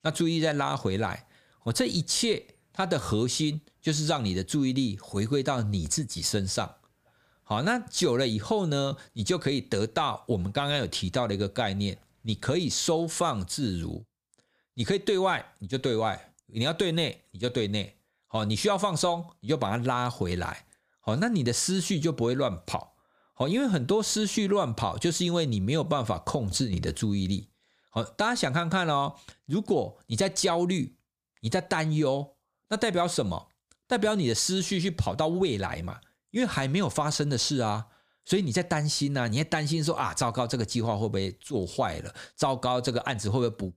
那注意再拉回来。这一切，它的核心就是让你的注意力回归到你自己身上。好，那久了以后呢，你就可以得到我们刚刚有提到的一个概念：你可以收放自如，你可以对外，你就对外；你要对内，你就对内。好，你需要放松，你就把它拉回来。好，那你的思绪就不会乱跑。好，因为很多思绪乱跑，就是因为你没有办法控制你的注意力。好，大家想看看哦，如果你在焦虑。你在担忧，那代表什么？代表你的思绪去跑到未来嘛？因为还没有发生的事啊，所以你在担心啊。你还担心说啊，糟糕，这个计划会不会做坏了？糟糕，这个案子会不会不